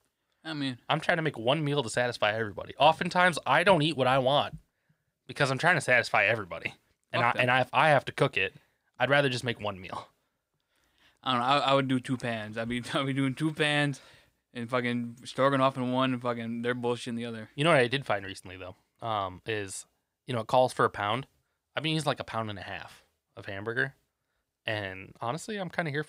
I mean, I'm trying to make one meal to satisfy everybody. Oftentimes, I don't eat what I want because I'm trying to satisfy everybody. And, I, and I, if I have to cook it, I'd rather just make one meal. I don't know. I, I would do two pans. I'd be, I'd be doing two pans and fucking struggling off in one and fucking their bullshit in the other. You know what I did find recently though? Um, is, you know, it calls for a pound. i mean, been like a pound and a half of hamburger. And honestly, I'm kind of here